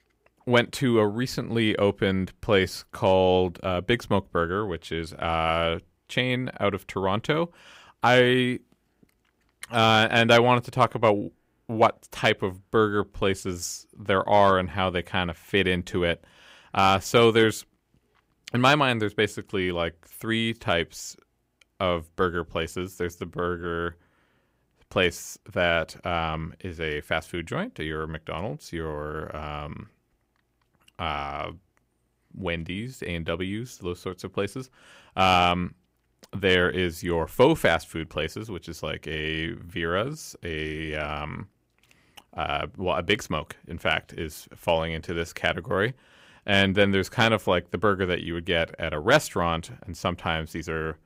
Went to a recently opened place called uh, Big Smoke Burger, which is a chain out of Toronto. I uh, and I wanted to talk about what type of burger places there are and how they kind of fit into it. Uh, so there's, in my mind, there's basically like three types of burger places. There's the burger place that um, is a fast food joint, your McDonald's, your um, uh, Wendy's, A and W's, those sorts of places. Um, there is your faux fast food places, which is like a Vera's, a um, uh, well, a Big Smoke. In fact, is falling into this category. And then there's kind of like the burger that you would get at a restaurant. And sometimes these are